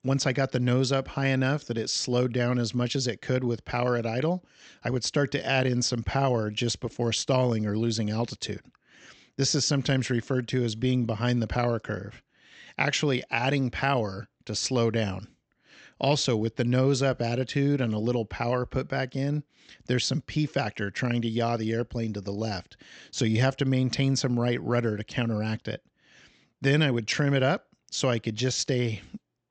once I got the nose up high enough that it slowed down as much as it could with power at idle, I would start to add in some power just before stalling or losing altitude. This is sometimes referred to as being behind the power curve, actually adding power to slow down. Also with the nose up attitude and a little power put back in, there's some P factor trying to yaw the airplane to the left. So you have to maintain some right rudder to counteract it. Then I would trim it up so I could just stay